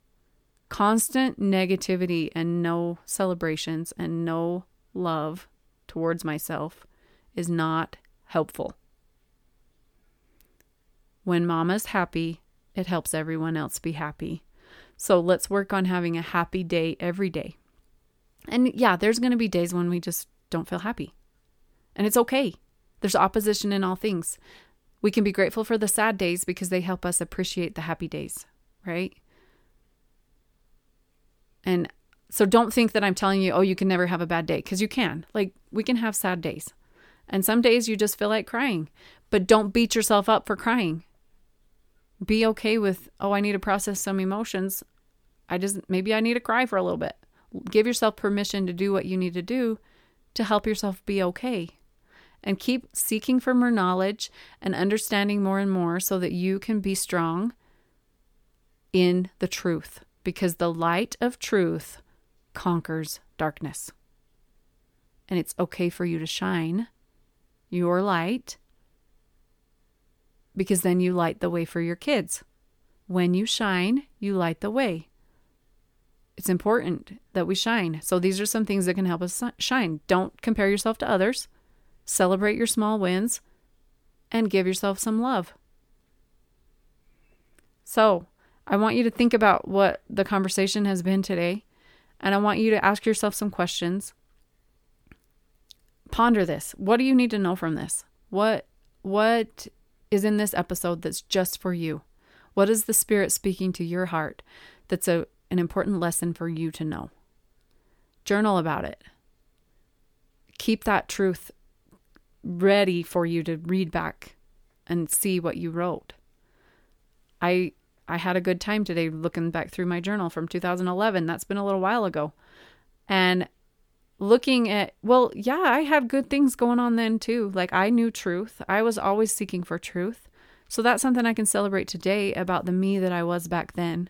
Constant negativity and no celebrations and no love towards myself is not helpful. When mama's happy, it helps everyone else be happy. So let's work on having a happy day every day. And yeah, there's going to be days when we just, don't feel happy. And it's okay. There's opposition in all things. We can be grateful for the sad days because they help us appreciate the happy days, right? And so don't think that I'm telling you, oh, you can never have a bad day because you can. Like we can have sad days. And some days you just feel like crying, but don't beat yourself up for crying. Be okay with, oh, I need to process some emotions. I just, maybe I need to cry for a little bit. Give yourself permission to do what you need to do to help yourself be okay and keep seeking for more knowledge and understanding more and more so that you can be strong in the truth because the light of truth conquers darkness and it's okay for you to shine your light because then you light the way for your kids when you shine you light the way it's important that we shine. So these are some things that can help us shine. Don't compare yourself to others. Celebrate your small wins and give yourself some love. So, I want you to think about what the conversation has been today, and I want you to ask yourself some questions. Ponder this. What do you need to know from this? What what is in this episode that's just for you? What is the spirit speaking to your heart that's a an important lesson for you to know journal about it keep that truth ready for you to read back and see what you wrote i i had a good time today looking back through my journal from 2011 that's been a little while ago and looking at well yeah i had good things going on then too like i knew truth i was always seeking for truth so that's something i can celebrate today about the me that i was back then